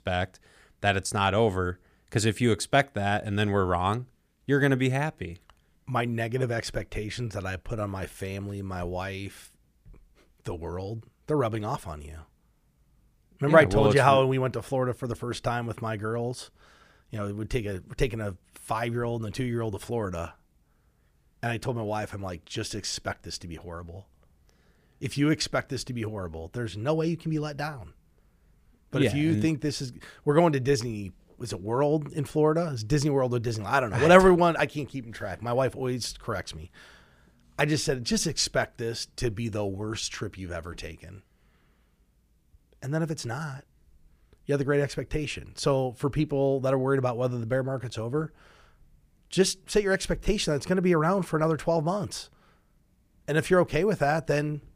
that it's not over because if you expect that and then we're wrong you're going to be happy my negative expectations that i put on my family my wife the world they're rubbing off on you remember yeah, i told well, you how for- we went to florida for the first time with my girls you know would take a, we're taking a five year old and a two year old to florida and I told my wife I'm like just expect this to be horrible. If you expect this to be horrible, there's no way you can be let down. But yeah, if you think this is we're going to Disney, is it World in Florida? Is Disney World or disneyland I don't know. Whatever one, I can't keep in track. My wife always corrects me. I just said just expect this to be the worst trip you've ever taken. And then if it's not, you have the great expectation. So for people that are worried about whether the bear market's over, just set your expectation that it's going to be around for another 12 months. And if you're okay with that, then